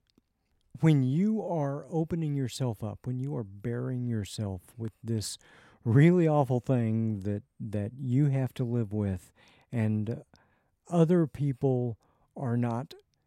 When you are opening yourself up, when you are bearing yourself with this really awful thing that, that you have to live with, and other people are not